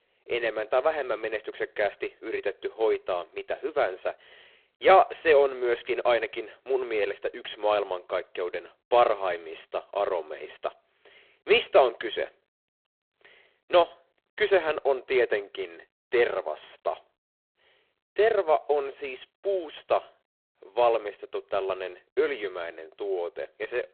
enemmän tai vähemmän menestyksekkäästi yritetty hoitaa mitä hyvänsä. Ja se on myöskin ainakin mun mielestä yksi maailmankaikkeuden parhaimmista aromeista. Mistä on kyse? No, Kysehän on tietenkin tervasta. Terva on siis puusta valmistettu tällainen öljymäinen tuote. Ja se